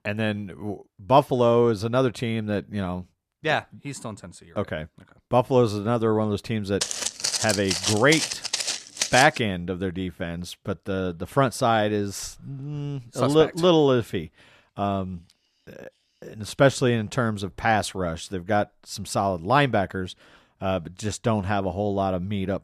and then w- Buffalo is another team that you know. Yeah, he's still in Tennessee. Right? Okay. okay. Buffalo's is another one of those teams that have a great back end of their defense, but the, the front side is mm, a l- little iffy, um, especially in terms of pass rush. They've got some solid linebackers, uh, but just don't have a whole lot of meat up